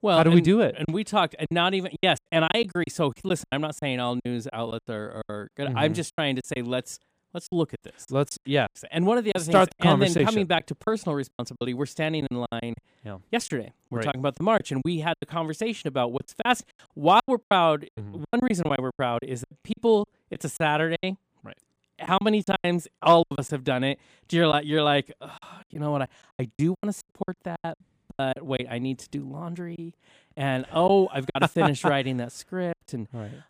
well how do and, we do it and we talked and not even yes and i agree so listen i'm not saying all news outlets are are good. Mm-hmm. i'm just trying to say let's Let's look at this. Let's, yeah. And one of the other Let's things, start the conversation. and then coming back to personal responsibility, we're standing in line yeah. yesterday. Right. We're talking about the march, and we had a conversation about what's fast. While we're proud, mm-hmm. one reason why we're proud is that people, it's a Saturday. Right. How many times all of us have done it? Do you're like, oh, you know what? I, I do want to support that. But wait, I need to do laundry. And oh, I've got to finish writing that script. And